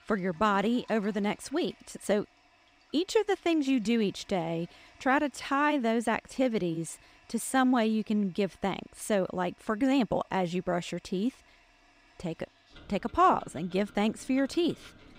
for your body over the next week so each of the things you do each day try to tie those activities to some way you can give thanks so like for example as you brush your teeth take a Take a pause and give thanks for your teeth,